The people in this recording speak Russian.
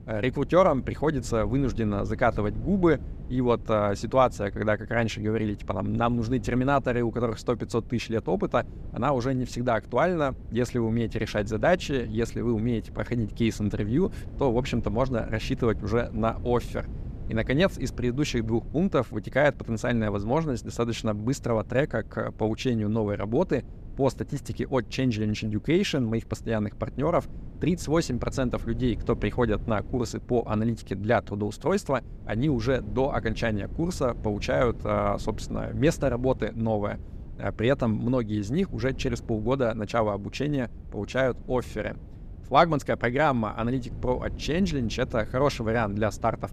рекрутерам приходится вынужденно закатывать губы, и вот а, ситуация, когда, как раньше говорили, типа, нам, нам нужны терминаторы, у которых 100-500 тысяч лет опыта, она уже не всегда актуальна, если вы умеете решать задачи, если вы умеете проходить кейс-интервью, то, в общем-то, можно рассчитывать уже на офер. И, наконец, из предыдущих двух пунктов вытекает потенциальная возможность достаточно быстрого трека к получению новой работы по статистике от Changeling Education, моих постоянных партнеров, 38% людей, кто приходят на курсы по аналитике для трудоустройства, они уже до окончания курса получают, собственно, место работы новое. При этом многие из них уже через полгода начала обучения получают офферы. Флагманская программа Analytic Pro от Changeling — это хороший вариант для старта